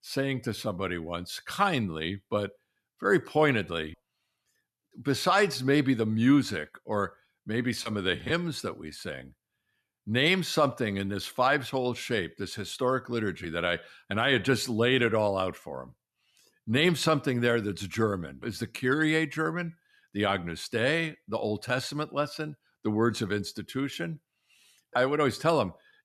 saying to somebody once kindly but very pointedly besides maybe the music or maybe some of the hymns that we sing name something in this five whole shape this historic liturgy that i and i had just laid it all out for him name something there that's german is the kyrie german the agnus dei the old testament lesson the words of institution i would always tell them